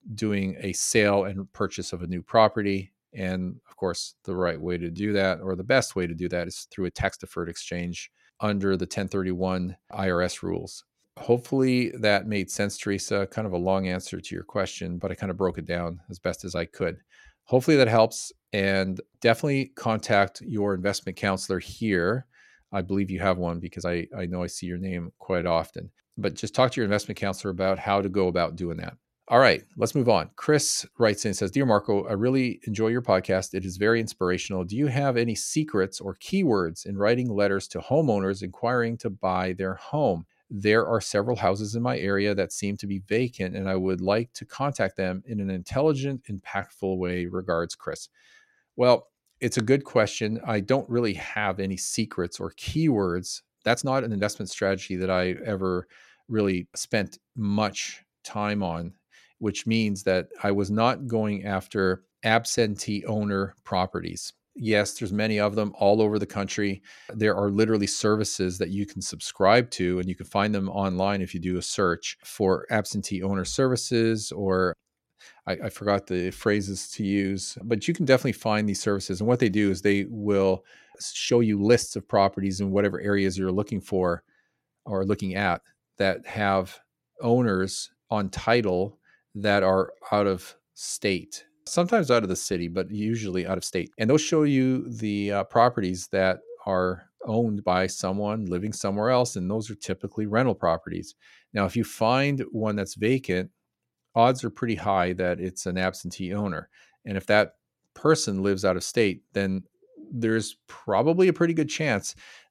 doing a sale and purchase of a new property. And of course, the right way to do that or the best way to do that is through a tax deferred exchange under the 1031 IRS rules hopefully that made sense teresa kind of a long answer to your question but i kind of broke it down as best as i could hopefully that helps and definitely contact your investment counselor here i believe you have one because I, I know i see your name quite often but just talk to your investment counselor about how to go about doing that all right let's move on chris writes in says dear marco i really enjoy your podcast it is very inspirational do you have any secrets or keywords in writing letters to homeowners inquiring to buy their home there are several houses in my area that seem to be vacant, and I would like to contact them in an intelligent, impactful way, regards, Chris. Well, it's a good question. I don't really have any secrets or keywords. That's not an investment strategy that I ever really spent much time on, which means that I was not going after absentee owner properties yes there's many of them all over the country there are literally services that you can subscribe to and you can find them online if you do a search for absentee owner services or I, I forgot the phrases to use but you can definitely find these services and what they do is they will show you lists of properties in whatever areas you're looking for or looking at that have owners on title that are out of state Sometimes out of the city, but usually out of state. And those show you the uh, properties that are owned by someone living somewhere else. And those are typically rental properties. Now, if you find one that's vacant, odds are pretty high that it's an absentee owner. And if that person lives out of state, then there's probably a pretty good chance